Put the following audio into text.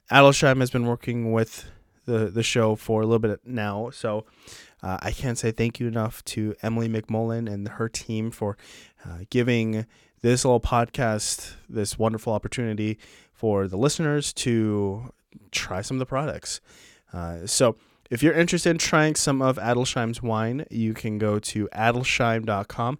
Uh, Adelsheim has been working with the, the show for a little bit now, so uh, I can't say thank you enough to Emily McMullen and her team for uh, giving. This little podcast, this wonderful opportunity for the listeners to try some of the products. Uh, so, if you're interested in trying some of Adelsheim's wine, you can go to adelsheim.com,